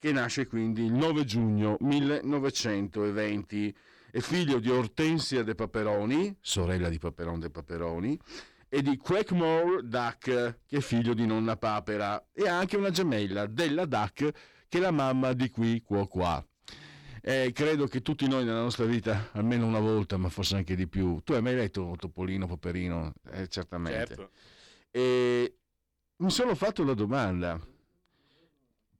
che nasce quindi il 9 giugno 1920 è figlio di Hortensia de Paperoni sorella di Paperon de Paperoni e di Quackmore Duck che è figlio di Nonna Papera e ha anche una gemella, Della Duck che è la mamma di Qui qua, Qua e credo che tutti noi nella nostra vita, almeno una volta ma forse anche di più, tu hai mai letto Topolino Paperino? Eh, certamente certo. e mi sono fatto la domanda